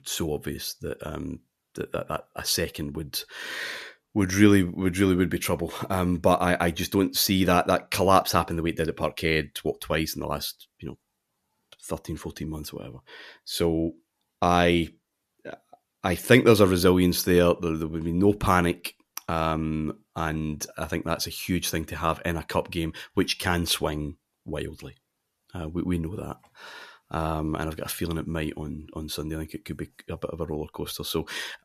so obvious that um that, that, that a second would would really would really would be trouble um but i i just don't see that that collapse happen the way it did at parkhead what twice in the last you know 13 14 months or whatever so i i think there's a resilience there. there there would be no panic um and i think that's a huge thing to have in a cup game which can swing wildly. Uh, we, we know that. Um, and I've got a feeling it might on, on Sunday. I think it could be a bit of a roller coaster. So